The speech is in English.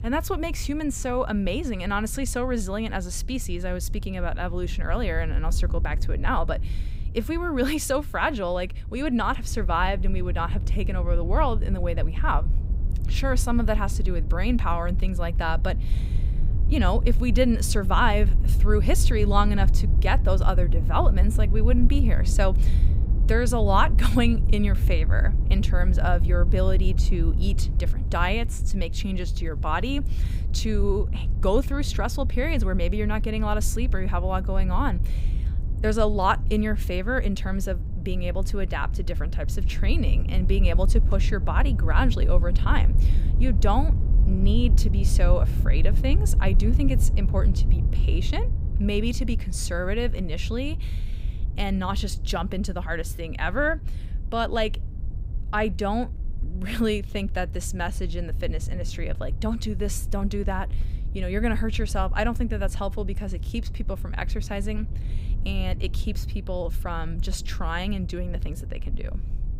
And that's what makes humans so amazing and honestly so resilient as a species. I was speaking about evolution earlier and, and I'll circle back to it now, but if we were really so fragile like we would not have survived and we would not have taken over the world in the way that we have. Sure some of that has to do with brain power and things like that, but you know, if we didn't survive through history long enough to get those other developments, like we wouldn't be here. So there's a lot going in your favor in terms of your ability to eat different diets, to make changes to your body, to go through stressful periods where maybe you're not getting a lot of sleep or you have a lot going on. There's a lot in your favor in terms of being able to adapt to different types of training and being able to push your body gradually over time. You don't need to be so afraid of things. I do think it's important to be patient, maybe to be conservative initially and not just jump into the hardest thing ever but like i don't really think that this message in the fitness industry of like don't do this don't do that you know you're gonna hurt yourself i don't think that that's helpful because it keeps people from exercising and it keeps people from just trying and doing the things that they can do